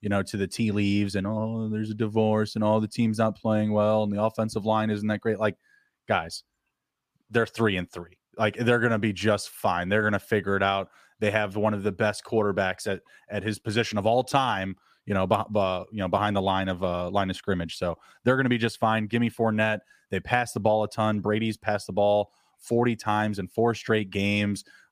you know, to the tea leaves, and oh, there's a divorce, and all oh, the team's not playing well, and the offensive line isn't that great. Like, guys, they're three and three. Like they're gonna be just fine, they're gonna figure it out. They have one of the best quarterbacks at, at his position of all time, you know, be, be, you know behind the line of uh, line of scrimmage. So they're gonna be just fine. Gimme Fournette. They pass the ball a ton. Brady's passed the ball 40 times in four straight games,